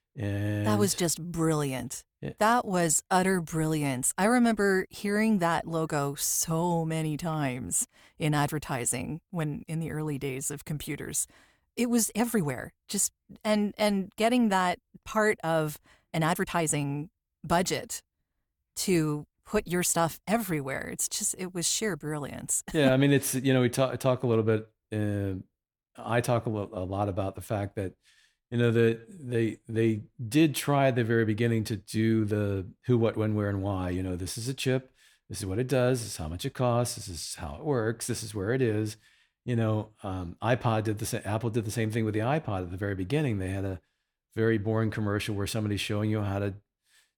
and that was just brilliant. Yeah. That was utter brilliance. I remember hearing that logo so many times in advertising when in the early days of computers. It was everywhere, just and and getting that part of an advertising budget to put your stuff everywhere. It's just it was sheer brilliance. Yeah, I mean it's you know we talk talk a little bit. Uh, I talk a lot about the fact that you know that they they did try at the very beginning to do the who, what, when, where, and why. You know, this is a chip. This is what it does. This is how much it costs. This is how it works. This is where it is. You know, um, iPod did the Apple did the same thing with the iPod at the very beginning. They had a very boring commercial where somebody's showing you how to